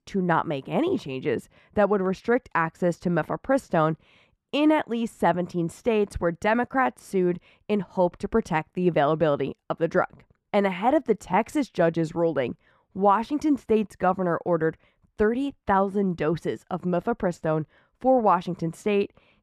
to not make any changes that would restrict access to mephipristone in at least 17 states where Democrats sued in hope to protect the availability of the drug. And ahead of the Texas judge's ruling, Washington state's governor ordered 30,000 doses of Mifepristone for Washington State.